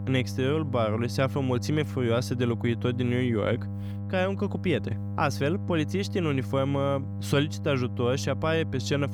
în exteriorul barului se află o mulțime furioasă de locuitori din New York, care încă cu pietre. Astfel, polițiștii în uniformă solicită ajutor și apare pe scenă